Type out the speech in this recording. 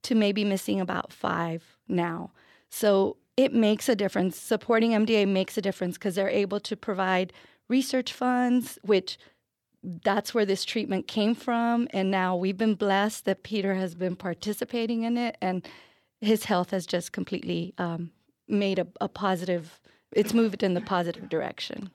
to maybe missing about five now, so it makes a difference supporting MDA makes a difference because they're able to provide research funds which that's where this treatment came from and now we've been blessed that Peter has been participating in it and his health has just completely um, made a, a positive it's moved in the positive direction